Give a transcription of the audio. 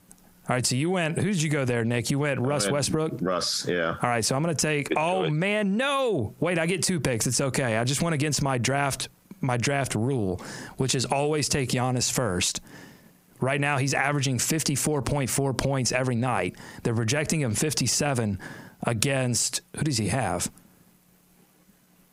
All right. So you went. Who did you go there, Nick? You went Russ oh, Westbrook. Russ. Yeah. All right. So I'm going oh, to take. Oh man, no. Wait. I get two picks. It's okay. I just went against my draft. My draft rule, which is always take Giannis first. Right now he's averaging 54.4 points every night. They're projecting him 57 against. Who does he have?